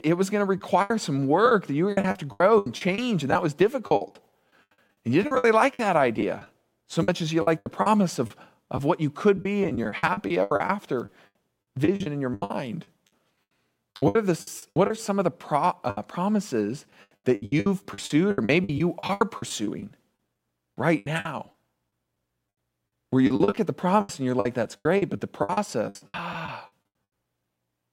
it was going to require some work that you were going to have to grow and change and that was difficult and you didn't really like that idea so much as you liked the promise of, of what you could be in your happy ever after vision in your mind what are, the, what are some of the pro, uh, promises that you've pursued or maybe you are pursuing right now? Where you look at the promise and you're like that's great but the process ah.